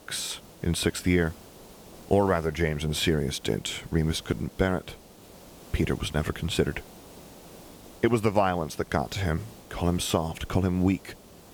in sixth year, or rather, James and Sirius did. Remus couldn't bear it. Peter was never considered. It was the violence that got to him. Call him soft. Call him weak.